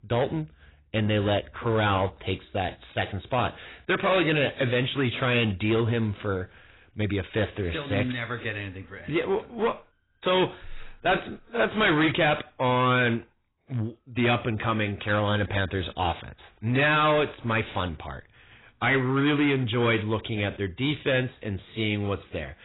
dalton and they let Corral takes that second spot. They're probably going to eventually try and deal him for maybe a fifth or a 6th He'll never get anything for it. Yeah, well, so that's, that's my recap on the up and coming Carolina Panthers offense. Now it's my fun part. I really enjoyed looking at their defense and seeing what's there.